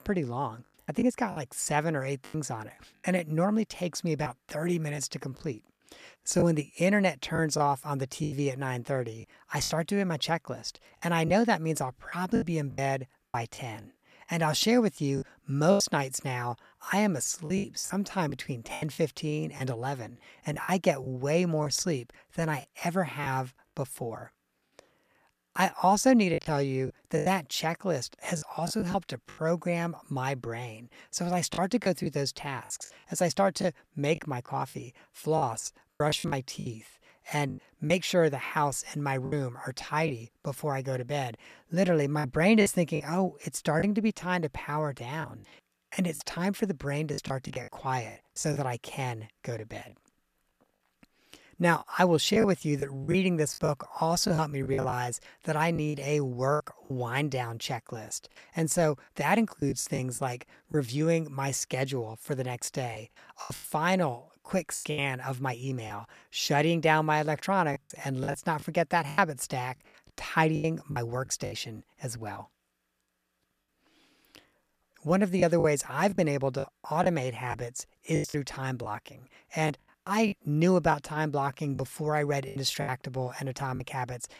pretty long i think it's got like seven or eight things on it and it normally takes me about 30 minutes to complete so when the internet turns off on the tv at 9.30 i start doing my checklist and i know that means i'll probably be in bed by 10 and i'll share with you most nights now I am asleep sometime between 10:15 and 11 and I get way more sleep than I ever have before. I also need to tell you that that checklist has also helped to program my brain. So as I start to go through those tasks, as I start to make my coffee, floss, brush my teeth and make sure the house and my room are tidy before I go to bed, literally my brain is thinking, "Oh, it's starting to be time to power down." And it's time for the brain to start to get quiet so that I can go to bed. Now, I will share with you that reading this book also helped me realize that I need a work wind down checklist. And so that includes things like reviewing my schedule for the next day, a final quick scan of my email, shutting down my electronics, and let's not forget that habit stack, tidying my workstation as well. One of the other ways I've been able to automate habits is through time blocking. And I knew about time blocking before I read Indistractable and Atomic Habits,